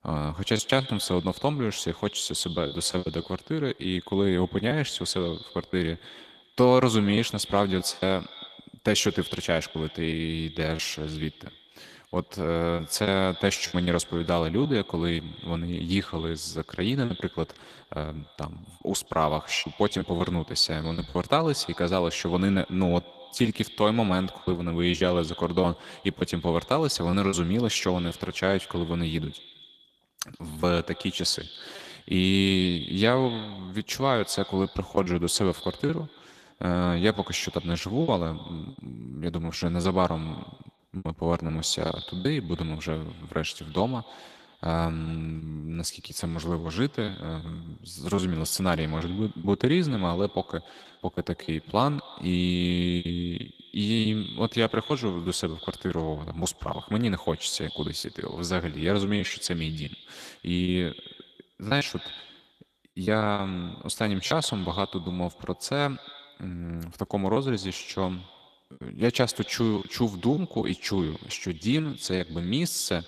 Хоча з часом все одно втомлюєшся хочеться хочеться до себе до квартири, і коли опиняєшся у себе в квартирі, то розумієш насправді це те, що ти втрачаєш, коли ти йдеш звідти. От це те, що мені розповідали люди, коли вони їхали з країни, наприклад, там, у справах, щоб потім повернутися. І вони поверталися і казали, що вони не ну, от тільки в той момент, коли вони виїжджали за кордон і потім поверталися, вони розуміли, що вони втрачають, коли вони їдуть. В такі часи. І я відчуваю це, коли приходжу до себе в квартиру. Я поки що там не живу, але я думаю, що незабаром ми повернемося туди і будемо вже врешті вдома. Наскільки це можливо жити. Зрозуміло, сценарії можуть бути різними, але поки, поки такий план. І, і от я приходжу до себе в квартиру там, у справах, мені не хочеться кудись йти. Взагалі, я розумію, що це мій дім. І знаєш от, я останнім часом багато думав про це в такому розрізі, що я часто чую чув думку і чую, що дім це якби місце.